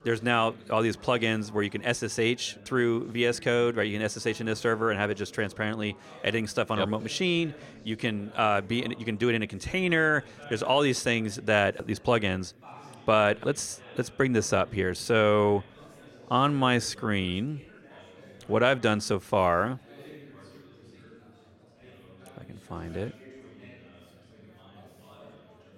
There's now all these plugins where you can SSH through VS Code, right? You can SSH in this server and have it just transparently editing stuff on yep. a remote machine. You can uh, be, in, you can do it in a container. There's all these things that these plugins. But let's let's bring this up here. So, on my screen, what I've done so far. If I can find it.